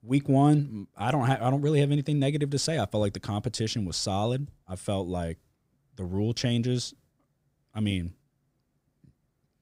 week one i don't ha- i don't really have anything negative to say i felt like the competition was solid i felt like the rule changes i mean